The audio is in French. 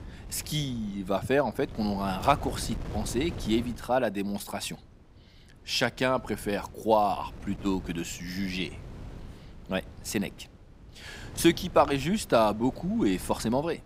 Ce qui va faire en fait qu'on aura un raccourci de pensée qui évitera la démonstration. Chacun préfère croire plutôt que de se juger. Ouais, sénèque Ce qui paraît juste à beaucoup est forcément vrai.